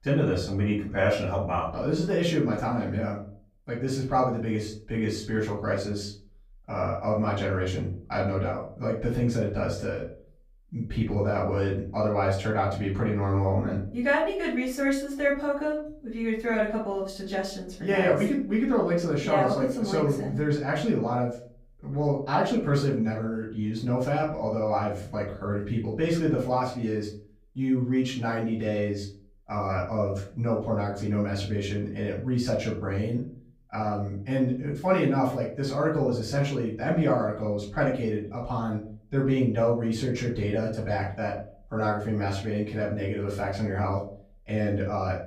into this and we need compassion to help them out oh, this is the issue of my time yeah like this is probably the biggest biggest spiritual crisis uh, of my generation i have no doubt like the things that it does to it people that would otherwise turn out to be pretty normal man You got any good resources there, Pogo? If you could throw out a couple of suggestions for Yeah, guys. yeah, we could we could throw links in the show. Yeah, we'll like put some so links in. there's actually a lot of well, I actually personally have never used NoFAP, although I've like heard of people. Basically the philosophy is you reach ninety days uh, of no pornography, no masturbation and it resets your brain. Um, and funny enough, like this article is essentially the NPR article was predicated upon there being no research or data to back that pornography and masturbating can have negative effects on your health. And uh,